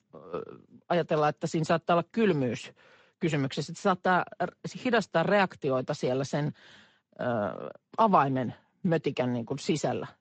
ajatella, että siinä saattaa olla kylmyys kysymyksessä. Se saattaa hidastaa reaktioita siellä sen avaimen mötikän niin kuin sisällä.